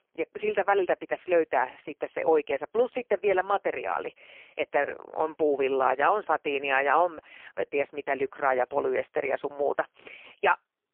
ja siltä väliltä pitäisi löytää sitten se oikeensa plus sitten vielä materiaali, että on puuvillaa ja on satiinia ja on ties mitä lykraa ja polyesteriä sun muuta. Ja